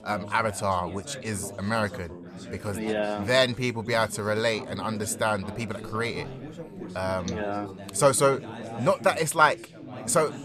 um, Avatar, which is American, because yeah. it, then people be able to relate and understand the people that create it. Um, yeah. So, so not that it's like, so